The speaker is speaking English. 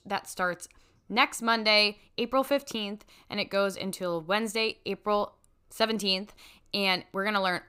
that starts next Monday, April 15th, and it goes until Wednesday, April 17th. And we're gonna learn